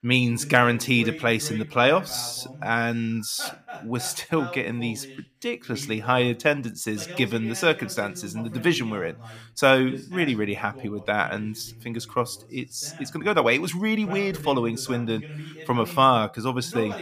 means guaranteed a place in the playoffs and we're still getting these ridiculously high attendances given the circumstances and the division we're in. So really, really happy with that. And fingers crossed, it's it's going to go that way. It was really weird following Swindon from afar because obviously,